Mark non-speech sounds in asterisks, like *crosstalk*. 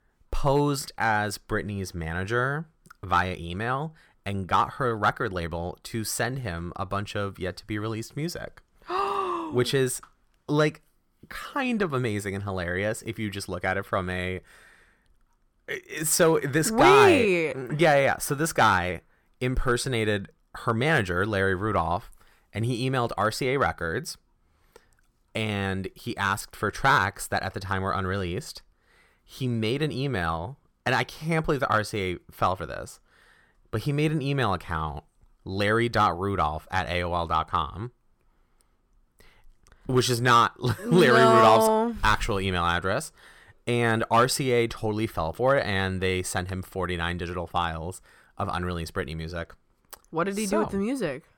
posed as Britney's manager via email and got her record label to send him a bunch of yet to be released music. *gasps* Which is like kind of amazing and hilarious if you just look at it from a. So, this guy. Yeah, Yeah, yeah. So, this guy impersonated her manager, Larry Rudolph, and he emailed RCA Records. And he asked for tracks that at the time were unreleased. He made an email, and I can't believe the RCA fell for this, but he made an email account, Larry.Rudolph at AOL.com, which is not no. *laughs* Larry Rudolph's actual email address. And RCA totally fell for it, and they sent him 49 digital files of unreleased Britney music. What did he so, do with the music?